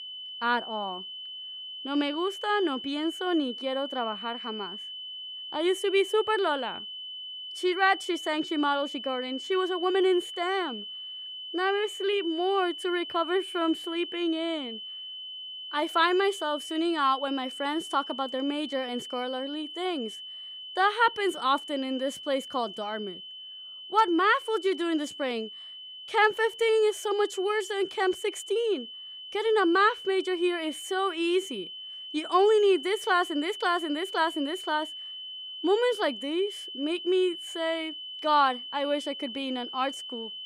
At all. No me gusta, no pienso, ni quiero trabajar jamás. I used to be super Lola. She read, she sang, she modeled, she gardened. She was a woman in STEM. Never sleep more to recover from sleeping in. I find myself sooning out when my friends talk about their major and scholarly things. That happens often in this place called Darmit what math would you do in the spring chem 15 is so much worse than chem 16 getting a math major here is so easy you only need this class and this class and this class and this class moments like these make me say god i wish i could be in an art school